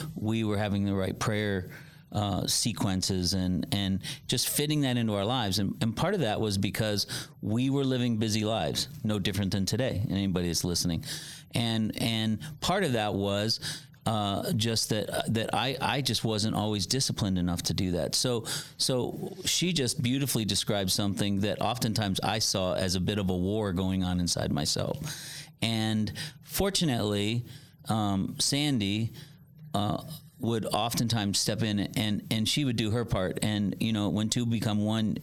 we were having the right prayer uh sequences and and just fitting that into our lives and, and part of that was because we were living busy lives no different than today and anybody that's listening and and part of that was uh, just that that i i just wasn't always disciplined enough to do that so so she just beautifully described something that oftentimes i saw as a bit of a war going on inside myself and fortunately um, sandy uh, would oftentimes step in and and she would do her part and you know when two become one